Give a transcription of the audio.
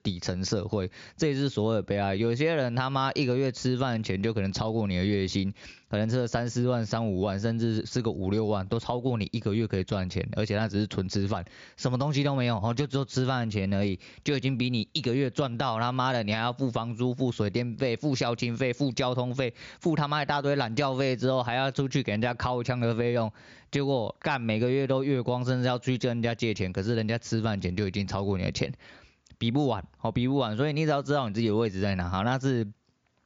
底层社会，这也是所谓的悲哀。有些人他妈一个月吃饭钱就可能超过你的月薪，可能吃了三四万、三五万，甚至是个五六万，都超过你一个月可以赚钱。而且他只是存吃饭，什么东西都没有，哦，就只有吃饭钱而已，就已经比你一个月赚到他妈的，你还要付房租、付水电费、付校清费、付交通费、付他妈一大堆懒教费，之后还要出去给人家扛枪的费用。结果干每个月都月光，甚至要出去跟人家借钱，可是人家吃饭钱就已经超过你的钱，比不完哦、喔，比不完。所以你只要知道你自己的位置在哪，好，那是